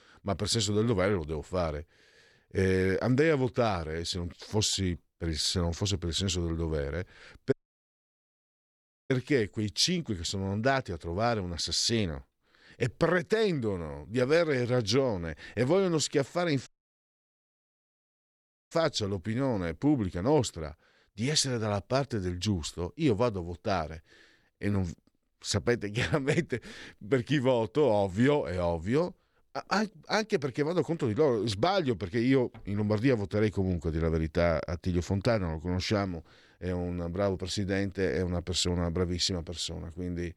ma per senso del dovere lo devo fare. Eh, andrei a votare se non, fossi per il, se non fosse per il senso del dovere perché quei cinque che sono andati a trovare un assassino e pretendono di avere ragione e vogliono schiaffare in faccia l'opinione pubblica nostra di essere dalla parte del giusto, io vado a votare e non, sapete chiaramente per chi voto, ovvio è ovvio. A- anche perché vado contro di loro, sbaglio perché io in Lombardia voterei comunque di la verità a Tilio Fontana, lo conosciamo, è un bravo presidente, è una, persona, una bravissima persona, quindi